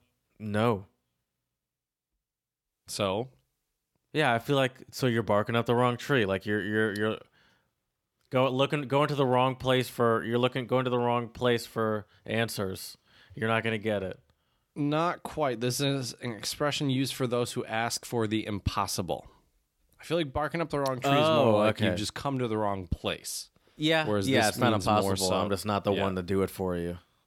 No. So, yeah, I feel like so you're barking up the wrong tree. Like you're you're you're going looking going to the wrong place for you're looking going to the wrong place for answers. You're not gonna get it. Not quite. This is an expression used for those who ask for the impossible. I feel like barking up the wrong tree oh, is more okay. like you just come to the wrong place. Yeah. Whereas yeah, this it's not means more So I'm just not the yeah. one to do it for you.